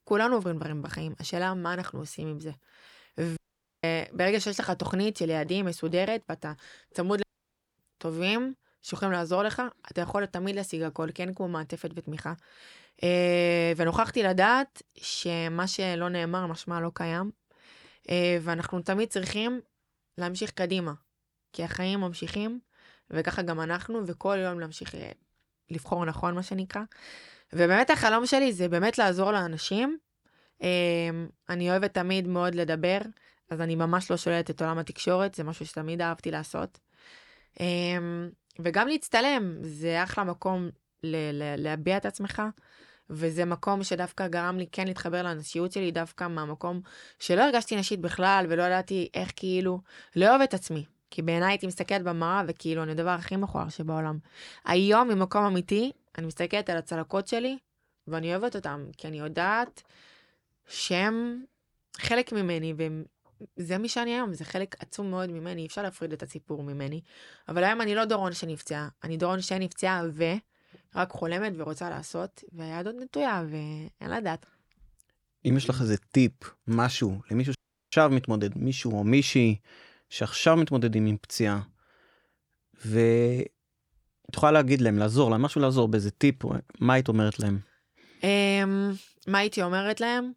כולנו עוברים דברים בחיים. השאלה, מה אנחנו עושים עם זה? וברגע שיש לך תוכנית של יעדים מסודרת, ואתה צמוד לאנשים טובים שיכולים לעזור לך, אתה יכול תמיד להשיג הכל, כן, כמו מעטפת ותמיכה. Uh, ונוכחתי לדעת שמה שלא נאמר משמע לא קיים, uh, ואנחנו תמיד צריכים... להמשיך קדימה, כי החיים ממשיכים, וככה גם אנחנו, וכל יום להמשיך לבחור נכון, מה שנקרא. ובאמת החלום שלי זה באמת לעזור לאנשים. אני אוהבת תמיד מאוד לדבר, אז אני ממש לא שוללת את עולם התקשורת, זה משהו שתמיד אהבתי לעשות. וגם להצטלם, זה אחלה מקום ל- ל- להביע את עצמך. וזה מקום שדווקא גרם לי כן להתחבר לנשיות שלי, דווקא מהמקום שלא הרגשתי נשית בכלל ולא ידעתי איך כאילו לאהוב את עצמי. כי בעיניי הייתי מסתכלת במראה וכאילו אני הדבר הכי מכוער שבעולם. היום, ממקום אמיתי, אני מסתכלת על הצלקות שלי ואני אוהבת אותן, כי אני יודעת שהם חלק ממני, וזה מי שאני היום, זה חלק עצום מאוד ממני, אי אפשר להפריד את הסיפור ממני. אבל היום אני לא דורון שנפצעה, אני דורון שנפצעה ו... רק חולמת ורוצה לעשות, והיד עוד נטויה ואין לה דעת. אם יש לך איזה טיפ, משהו, למישהו שעכשיו מתמודד, מישהו או מישהי שעכשיו מתמודדים עם פציעה, ואת יכולה להגיד להם, לעזור, להם, משהו לעזור, באיזה טיפ, מה היית אומרת להם? מה הייתי אומרת להם?